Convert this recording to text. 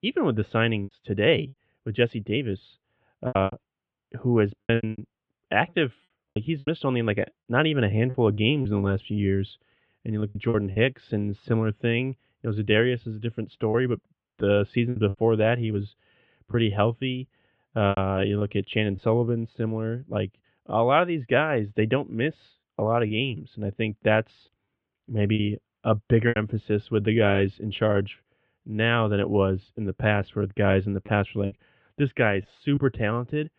even with the signings today with Jesse Davis, uh, who has been active, like he's missed only like a, not even a handful of games in the last few years. And you look at Jordan Hicks and similar thing. You know, Zadarius is a different story, but. The seasons before that, he was pretty healthy. Uh, you look at Shannon Sullivan, similar. Like a lot of these guys, they don't miss a lot of games. And I think that's maybe a bigger emphasis with the guys in charge now than it was in the past, where guys in the past were like, this guy is super talented,